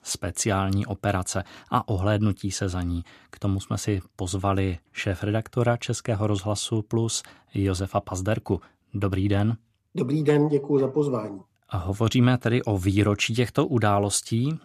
speciální operace a ohlédnutí se za ní. K tomu jsme si pozvali šéf redaktora Českého rozhlasu plus Josefa Pazderku. Dobrý den. Dobrý den, děkuji za pozvání. A hovoříme tedy o výročí těchto událostí,